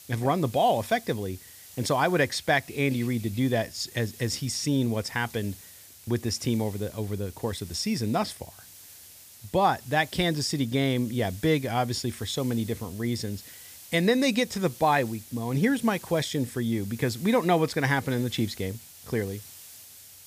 have run the ball effectively. And so I would expect Andy Reid to do that as, as he's seen what's happened with this team over the, over the course of the season thus far. But that Kansas City game, yeah, big obviously for so many different reasons. And then they get to the bye week, Mo, and here's my question for you because we don't know what's going to happen in the Chiefs game, clearly.